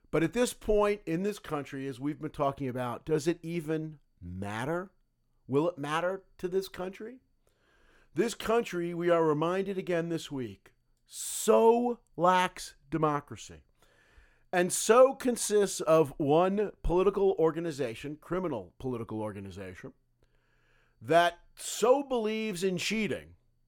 But at this point in this country, as we've been talking about, does it even matter? Will it matter to this country? This country, we are reminded again this week, so lacks democracy and so consists of one political organization, criminal political organization, that so believes in cheating.